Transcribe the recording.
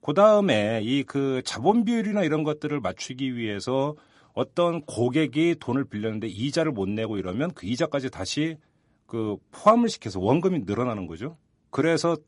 그 다음에 이그 자본 비율이나 이런 것들을 맞추기 위해서 어떤 고객이 돈을 빌렸는데 이자를 못 내고 이러면 그 이자까지 다시 그 포함을 시켜서 원금이 늘어나는 거죠. 그래서